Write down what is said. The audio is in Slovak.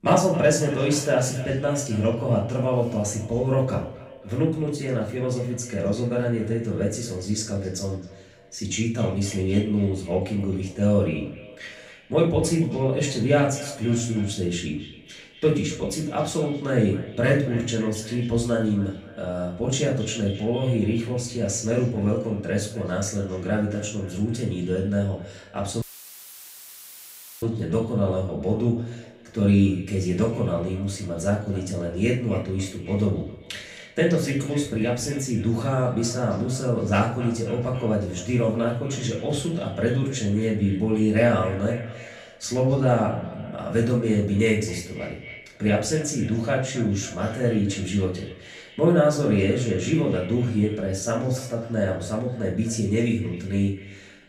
Mal som presne to isté asi v 15 rokoch a trvalo to asi pol roka. Vnúknutie na filozofické rozoberanie tejto veci som získal, keď som si čítal, myslím, jednu z Hawkingových teórií. Môj pocit bol ešte viac skľúčujúcejší. Totiž pocit absolútnej predurčenosti, poznaním e, počiatočnej polohy, rýchlosti a smeru po veľkom tresku a následnom gravitačnom zrútení do jedného absolútne dokonalého bodu, ktorý keď je dokonalý, musí mať zákonite len jednu a tú istú podobu. Tento cyklus pri absencii ducha by sa musel zákonite opakovať vždy rovnako, čiže osud a predurčenie by boli reálne, sloboda a vedomie by neexistovali. Pri absencii ducha, či už v materii, či v živote. Môj názor je, že život a duch je pre samostatné alebo samotné bytie nevyhnutný,